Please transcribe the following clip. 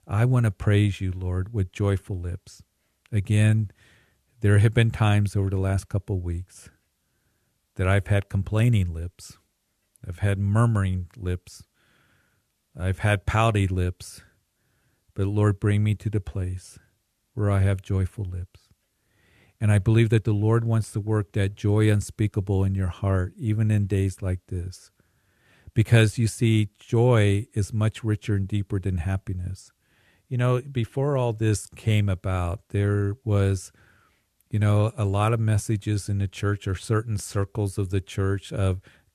I want to praise you, Lord, with joyful lips. Again, there have been times over the last couple of weeks that I've had complaining lips, I've had murmuring lips, I've had pouty lips. But, Lord, bring me to the place where I have joyful lips. And I believe that the Lord wants to work that joy unspeakable in your heart, even in days like this, because you see, joy is much richer and deeper than happiness. You know, before all this came about, there was, you know, a lot of messages in the church or certain circles of the church of